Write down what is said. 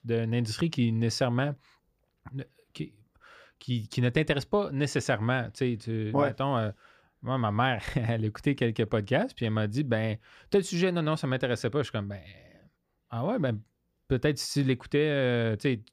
d'une industrie qui nécessairement qui, qui, qui ne t'intéresse pas nécessairement. Tu sais, tu, ouais. mettons, euh, Moi, ma mère, elle écoutait quelques podcasts. Puis elle m'a dit, ben, tu le sujet. Non, non, ça m'intéressait pas. Je suis comme, ben, ah ouais, ben, peut-être si tu l'écoutais, euh, tu sais,